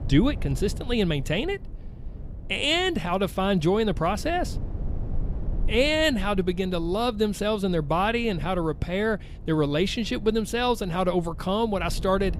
do it consistently and maintain it, and how to find joy in the process, and how to begin to love themselves and their body, and how to repair their relationship with themselves, and how to overcome what I started